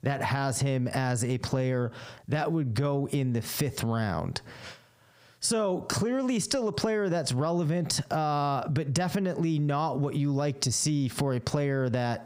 that has him as a player that would go in the fifth round so clearly still a player that's relevant uh, but definitely not what you like to see for a player that